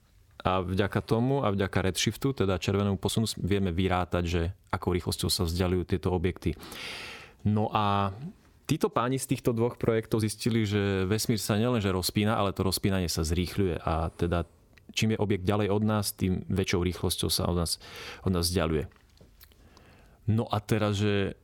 A vďaka tomu a vďaka redshiftu, teda červenému posunu, vieme vyrátať, že akou rýchlosťou sa vzdialujú tieto objekty. No a títo páni z týchto dvoch projektov zistili, že vesmír sa nielenže rozpína, ale to rozpínanie sa zrýchľuje. A teda čím je objekt ďalej od nás, tým väčšou rýchlosťou sa od nás, od nás vzdialuje. No a teraz, že,